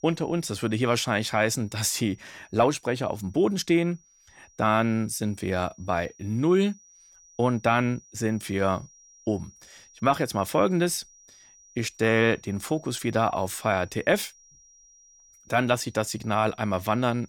Unter uns, das würde hier wahrscheinlich heißen, dass die Lautsprecher auf dem Boden stehen. Dann sind wir bei 0 und dann sind wir oben. Ich mache jetzt mal folgendes: Ich stelle den Fokus wieder auf TF. Dann lasse ich das Signal einmal wandern,